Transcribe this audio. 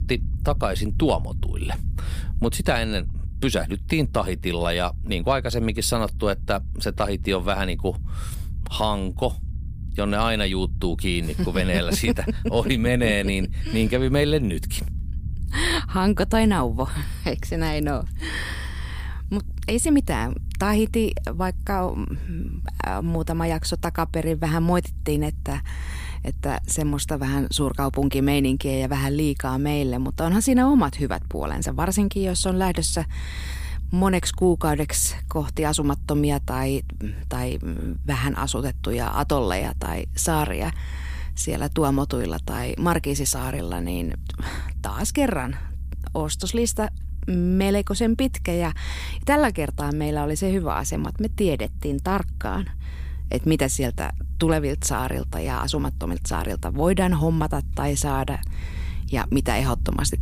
takaisin tuomotuille. Mutta sitä ennen pysähdyttiin tahitilla ja niin kuin aikaisemminkin sanottu, että se tahiti on vähän niin kuin hanko, jonne aina juuttuu kiinni, kun veneellä siitä ohi menee, niin, niin kävi meille nytkin. Hanko tai nauvo, eikö se näin ole? Mutta ei se mitään. Tahiti, vaikka muutama jakso takaperin vähän moitittiin, että, että semmoista vähän suurkaupunkimeininkiä ja vähän liikaa meille. Mutta onhan siinä omat hyvät puolensa, varsinkin jos on lähdössä moneksi kuukaudeksi kohti asumattomia tai, tai vähän asutettuja atolleja tai saaria siellä Tuomotuilla tai Markiisisaarilla, niin taas kerran ostoslista sen pitkä ja tällä kertaa meillä oli se hyvä asema, että me tiedettiin tarkkaan, että mitä sieltä tulevilta saarilta ja asumattomilta saarilta voidaan hommata tai saada ja mitä ehdottomasti